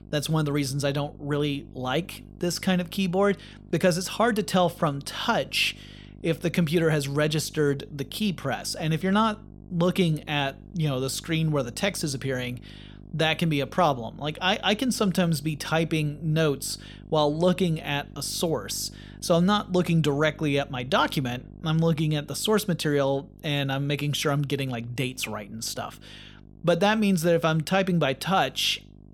That's one of the reasons I don't really like this kind of keyboard, because it's hard to tell from touch if the computer has registered the key press. And if you're not looking at, you know, the screen where the text is appearing, that can be a problem. Like, I, I can sometimes be typing notes while looking at a source. So, I'm not looking directly at my document. I'm looking at the source material and I'm making sure I'm getting like dates right and stuff. But that means that if I'm typing by touch